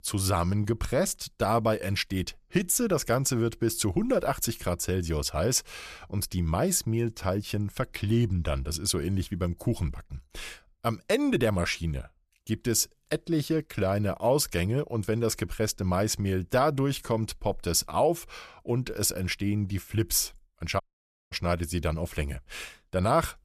zusammengepresst. Dabei entsteht Hitze. Das Ganze wird bis zu 180 Grad Celsius heiß und die Maismehlteilchen verkleben dann. Das ist so ähnlich wie beim Kuchenbacken. Am Ende der Maschine gibt es etliche kleine Ausgänge und wenn das gepresste Maismehl dadurch kommt, poppt es auf und es entstehen die Flips. Ein scharfes schneidet sie dann auf Länge. Danach